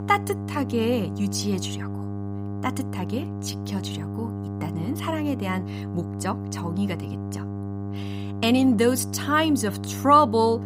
따뜻하게 유지해주려고, 따뜻하게 지켜주려고 있다는 사랑에 대한 목적 정의가 되겠죠. And in those times of trouble